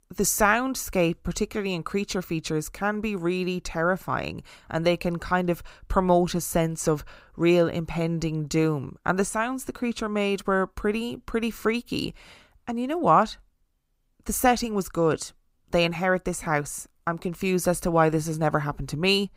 the soundscape, particularly in creature features, can be really terrifying and they can kind of promote a sense of real impending doom. And the sounds the creature made were pretty, pretty freaky. And you know what? The setting was good. They inherit this house. I'm confused as to why this has never happened to me